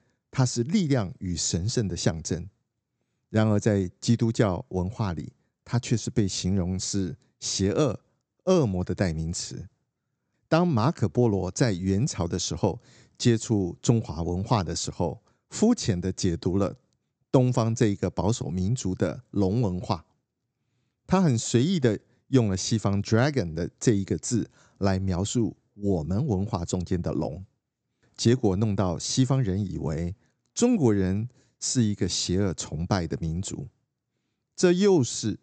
，它是力量与神圣的象征。然而，在基督教文化里，它却是被形容是邪恶、恶魔的代名词。当马可·波罗在元朝的时候接触中华文化的时候，肤浅的解读了东方这一个保守民族的龙文化，他很随意的用了西方 “dragon” 的这一个字。来描述我们文化中间的龙，结果弄到西方人以为中国人是一个邪恶崇拜的民族，这又是